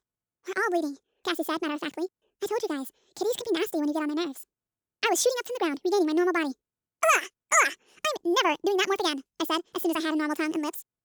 We're all bleeding, Cassie said matter-of-factly. I told you guys, kitties can be nasty when you get on their nerves. I was shooting up from the ground, regaining my normal body. Ugh! Ugh! I'm never doing that morph again, I said, as soon as I had a normal tongue and lips.